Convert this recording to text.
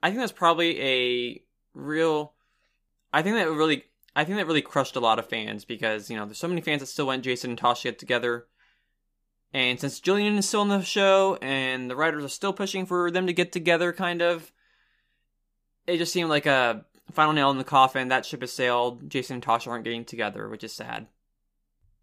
I think that was probably a real I think that really I think that really crushed a lot of fans because, you know, there's so many fans that still want Jason and Tasha to get together. And since Jillian is still on the show and the writers are still pushing for them to get together, kind of it just seemed like a final nail in the coffin. That ship has sailed. Jason and Tasha aren't getting together, which is sad.